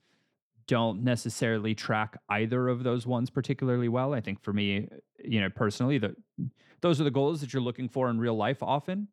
don't necessarily track either of those ones particularly well i think for me you know personally the, those are the goals that you're looking for in real life often